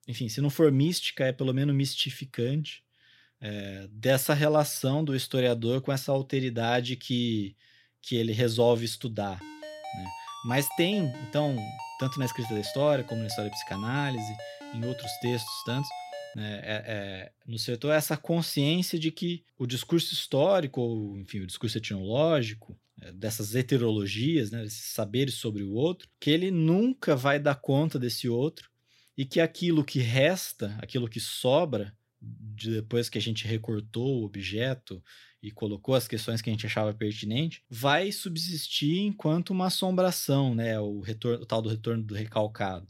enfim, se não for Mística, é pelo menos mistificante é, dessa relação do historiador com essa alteridade que, que ele resolve estudar, né? Mas tem, então, tanto na escrita da história, como na história da psicanálise, em outros textos tantos, é, é, é, no setor, é essa consciência de que o discurso histórico, ou, enfim, o discurso etnológico, é, dessas heterologias, né, esses saberes sobre o outro, que ele nunca vai dar conta desse outro e que aquilo que resta, aquilo que sobra, de depois que a gente recortou o objeto e colocou as questões que a gente achava pertinentes, vai subsistir enquanto uma assombração né, o, retorno, o tal do retorno do